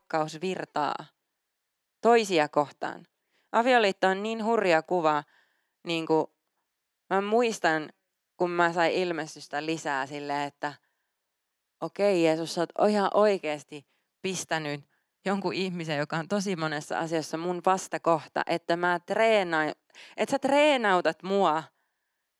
virtaa toisia kohtaan. Avioliitto on niin hurja kuva. Niin mä muistan, kun mä sain ilmestystä lisää silleen, että okei okay, Jeesus, sä oot ihan oikeasti pistänyt jonkun ihmisen, joka on tosi monessa asiassa mun vastakohta, että mä treenain, että sä treenautat mua